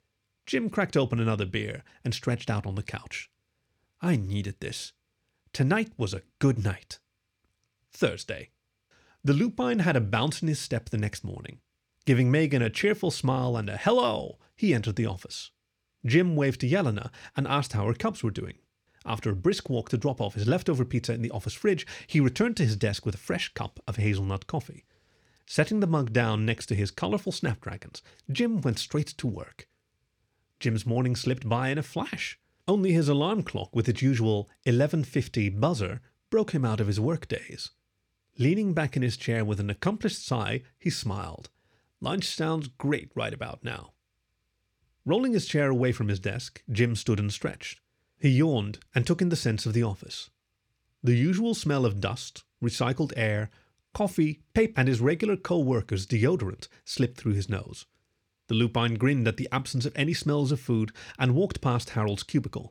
Jim cracked open another beer and stretched out on the couch. I needed this. Tonight was a good night. Thursday. The lupine had a bounce in his step the next morning. Giving Megan a cheerful smile and a hello, he entered the office. Jim waved to Yelena and asked how her cups were doing. After a brisk walk to drop off his leftover pizza in the office fridge, he returned to his desk with a fresh cup of hazelnut coffee. Setting the mug down next to his colorful snapdragons, Jim went straight to work. Jim's morning slipped by in a flash. Only his alarm clock, with its usual 1150 buzzer, broke him out of his work days. Leaning back in his chair with an accomplished sigh, he smiled. Lunch sounds great right about now. Rolling his chair away from his desk, Jim stood and stretched. He yawned and took in the sense of the office. The usual smell of dust, recycled air, coffee paper and his regular co-worker's deodorant slipped through his nose the lupine grinned at the absence of any smells of food and walked past harold's cubicle